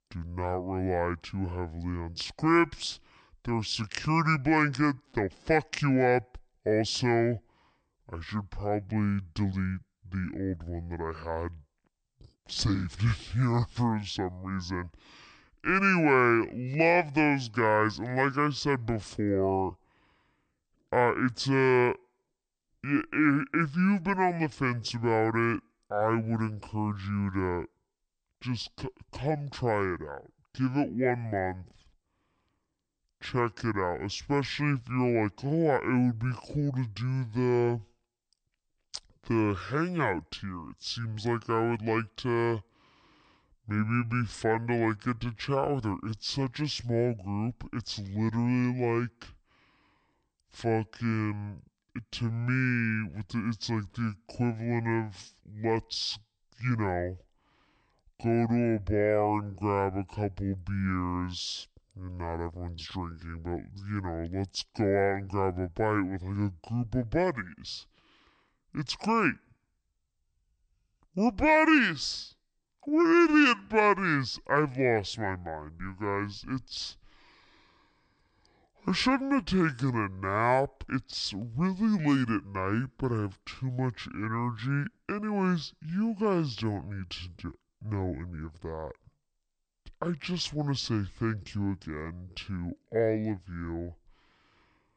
do not rely too heavily on scripts they're a security blanket they'll fuck you up also I should probably delete the old one that I had saved in here for some reason. Anyway, love those guys, and like I said before, uh, it's a if you've been on the fence about it, I would encourage you to just c- come try it out. Give it one month, check it out. Especially if you're like, oh, it would be cool to do the the hangout tier. It seems like I would like to. Maybe it'd be fun to like get to chat with her. It's such a small group. It's literally like fucking to me. It's like the equivalent of let's you know. Go to a bar and grab a couple beers. Not everyone's drinking, but you know, let's go out and grab a bite with like a group of buddies. It's great. We're buddies. We're idiot buddies. I've lost my mind, you guys. It's I shouldn't have taken a nap. It's really late at night, but I have too much energy. Anyways, you guys don't need to do, know any of that. I just want to say thank you again to all of you.